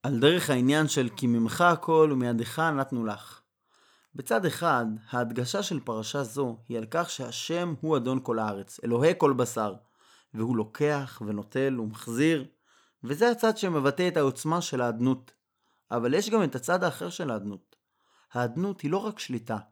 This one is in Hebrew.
על דרך העניין של "כי ממך הכל ומידך נתנו לך". בצד אחד, ההדגשה של פרשה זו היא על כך שהשם הוא אדון כל הארץ, אלוהי כל בשר, והוא לוקח ונוטל ומחזיר, וזה הצד שמבטא את העוצמה של האדנות. אבל יש גם את הצד האחר של האדנות. האדנות היא לא רק שליטה,